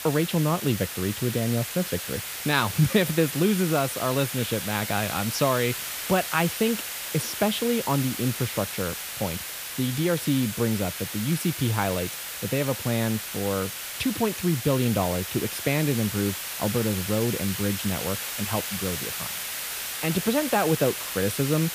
a Rachel Notley victory to a Danielle Smith victory. Now, if this loses us, our listenership, Mac, I, I'm sorry. But I think, especially on the infrastructure point, the DRC brings up that the UCP highlights that they have a plan for $2.3 billion to expand and improve Alberta's road and bridge network and help grow the economy. And to present that without criticism,